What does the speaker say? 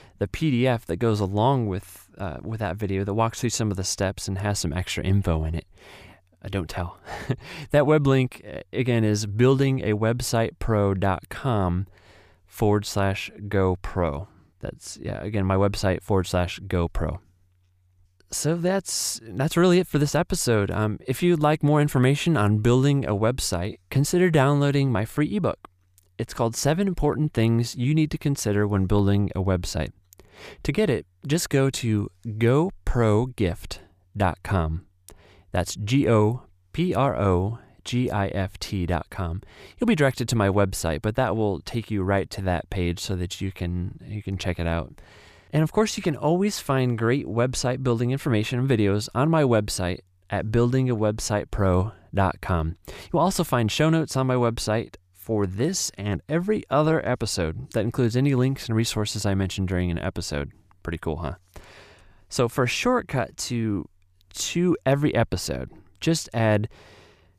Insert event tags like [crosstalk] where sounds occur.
the pdf that goes along with uh, with that video that walks through some of the steps and has some extra info in it, i don't tell. [laughs] that web link, again, is buildingawebsitepro.com forward slash gopro. that's, yeah, again, my website forward slash gopro. so that's, that's really it for this episode. Um, if you'd like more information on building a website, consider downloading my free ebook. It's called 7 important things you need to consider when building a website. To get it, just go to goprogift.com. That's g o p r o g i f t.com. You'll be directed to my website, but that will take you right to that page so that you can you can check it out. And of course you can always find great website building information and videos on my website at buildingawebsitepro.com. You'll also find show notes on my website for this and every other episode that includes any links and resources I mentioned during an episode. Pretty cool, huh? So, for a shortcut to, to every episode, just add